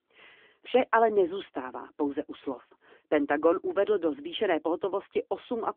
Vše ale nezůstává pouze u slov. Pentagon uvedl do zvýšené pohotovosti